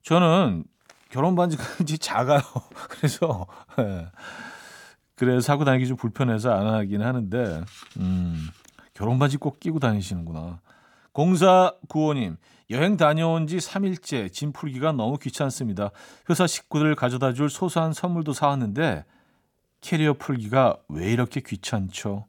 저는 결혼반지가 지지 작아요. 그래서, 네. 그래서 고 다니기 좀 불편해서 안 하긴 하는데, 음, 결혼반지 꼭 끼고 다니시는구나. 공사구호님, 여행 다녀온 지 3일째, 짐 풀기가 너무 귀찮습니다. 회사 식구들 가져다 줄 소소한 선물도 사왔는데, 캐리어 풀기가 왜 이렇게 귀찮죠?